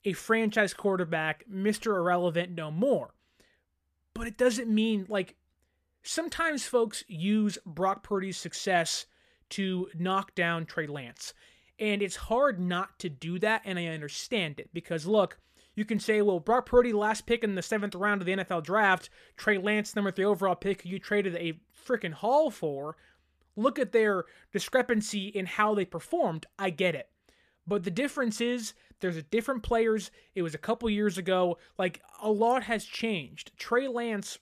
a franchise quarterback, Mr. Irrelevant no more. But it doesn't mean, like, sometimes folks use Brock Purdy's success to knock down Trey Lance. And it's hard not to do that. And I understand it because, look, you can say well, Brock Purdy last pick in the 7th round of the NFL draft, Trey Lance number 3 overall pick, you traded a freaking haul for. Look at their discrepancy in how they performed. I get it. But the difference is there's a different players. It was a couple years ago, like a lot has changed. Trey Lance